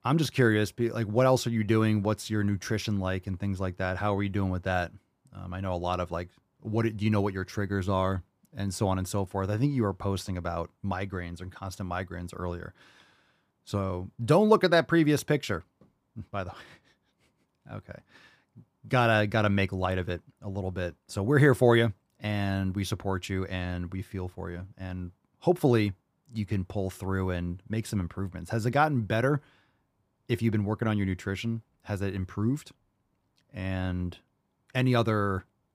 I'm just curious, like what else are you doing? What's your nutrition like and things like that? How are you doing with that? Um, I know a lot of like what do you know what your triggers are? and so on and so forth. I think you were posting about migraines and constant migraines earlier. So, don't look at that previous picture. By the way. okay. Got to got to make light of it a little bit. So, we're here for you and we support you and we feel for you and hopefully you can pull through and make some improvements. Has it gotten better if you've been working on your nutrition? Has it improved? And any other